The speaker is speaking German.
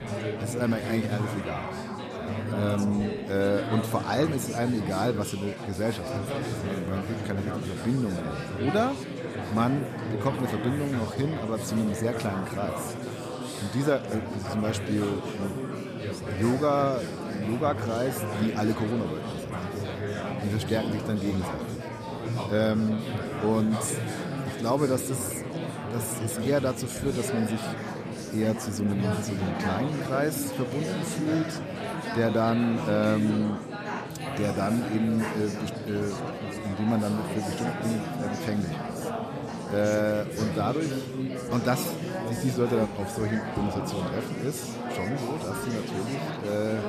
es ist einem eigentlich alles egal. Ja, ähm, äh, und vor allem ist es einem egal, was in der Gesellschaft passiert. Also man, man gibt keine richtige Verbindung mehr her. Oder man bekommt eine Verbindung noch hin, aber zu einem sehr kleinen Kreis. Und dieser also zum Beispiel ein Yoga, Yoga-Kreis, die alle Corona-Leugner sind, ja, die verstärken sich dann gegenseitig. Ja. Ähm, und ich glaube, dass, das, dass es eher dazu führt, dass man sich eher zu so einem, zu so einem kleinen Kreis verbunden fühlt, der dann ähm, der dann eben indem man dann für bestimmte Dinge empfänglich ist. Und dadurch, und dass sich diese Leute dann auf solchen Demonstrationen treffen, ist schon so, dass sie natürlich